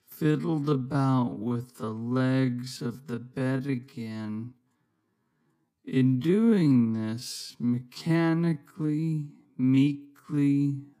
fiddled about with the legs of the bed again. In doing this, mechanically, meekly,